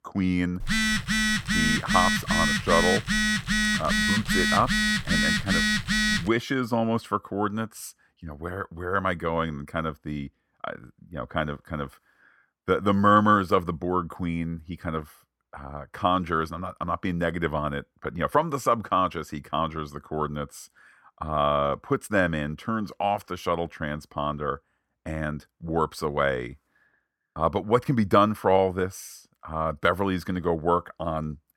Queen. He hops on a shuttle. Uh, boots it up and, and kind of wishes almost for coordinates. You know where where am I going? And kind of the uh, you know kind of kind of the the murmurs of the Borg Queen. He kind of uh, conjures. And I'm not I'm not being negative on it, but you know from the subconscious he conjures the coordinates, uh, puts them in, turns off the shuttle transponder, and warps away. Uh, but what can be done for all this? Uh, Beverly's going to go work on